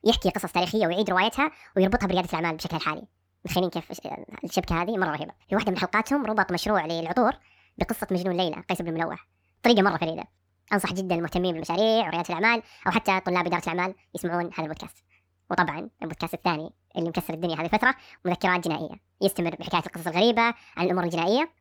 يحكي قصص تاريخيه ويعيد روايتها ويربطها برياده الاعمال بشكلها الحالي. متخيلين كيف الشبكه هذه مره رهيبه. في واحده من حلقاتهم ربط مشروع للعطور بقصه مجنون ليلى قيس بن الملوح. طريقه مره فريده. انصح جدا المهتمين بالمشاريع ورياده الاعمال او حتى طلاب اداره الاعمال يسمعون هذا البودكاست. وطبعا البودكاست الثاني اللي مكسر الدنيا هذه الفتره مذكرات جنائيه. يستمر بحكايه القصص الغريبه عن الامور الجنائيه